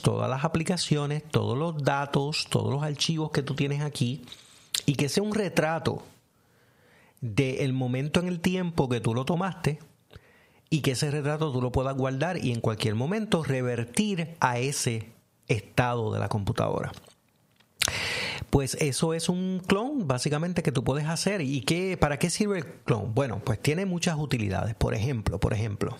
todas las aplicaciones, todos los datos, todos los archivos que tú tienes aquí y que sea un retrato del de momento en el tiempo que tú lo tomaste y que ese retrato tú lo puedas guardar y en cualquier momento revertir a ese estado de la computadora. Pues eso es un clon, básicamente, que tú puedes hacer. ¿Y qué, para qué sirve el clon? Bueno, pues tiene muchas utilidades. Por ejemplo, por ejemplo...